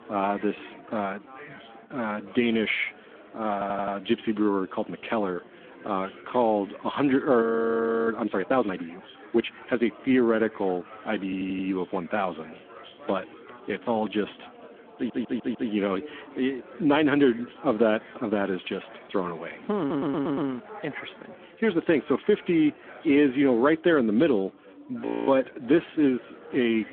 this uh, uh, Danish uh, gypsy brewer called McKellar uh, called 100 or I'm sorry, thousand IBU, which has a theoretical IBU of 1000, but it's all just you know, 900 of that, of that is just thrown away. Hmm. Interesting. Here's the thing. So 50 is, you know, right there in the middle, but this is a